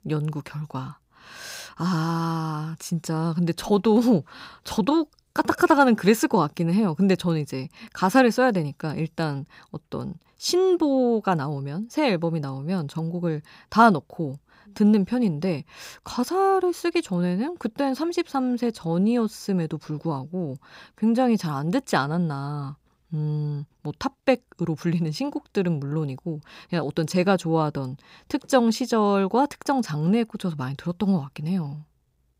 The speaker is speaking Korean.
연구 결과. 아, 진짜. 근데 저도 저도 까딱하다가는 그랬을 것 같기는 해요. 근데 저는 이제 가사를 써야 되니까 일단 어떤 신보가 나오면 새 앨범이 나오면 전곡을 다 넣고 듣는 편인데 가사를 쓰기 전에는 그때는 33세 전이었음에도 불구하고 굉장히 잘안 듣지 않았나. 음, 뭐 탑백으로 불리는 신곡들은 물론이고 그냥 어떤 제가 좋아하던 특정 시절과 특정 장르에 꽂혀서 많이 들었던 것 같긴 해요.